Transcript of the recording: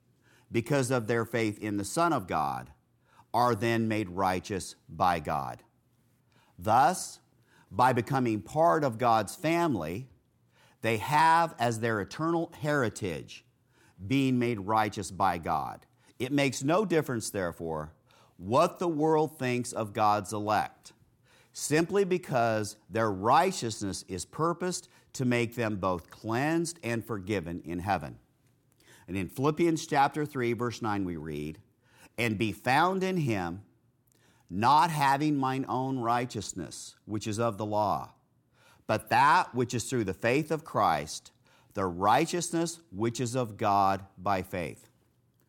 because of their faith in the Son of God are then made righteous by God. Thus, by becoming part of God's family, they have as their eternal heritage being made righteous by God. It makes no difference, therefore, what the world thinks of God's elect simply because their righteousness is purposed to make them both cleansed and forgiven in heaven. And in Philippians chapter 3 verse 9 we read, and be found in him, not having mine own righteousness, which is of the law, but that which is through the faith of Christ, the righteousness which is of God by faith.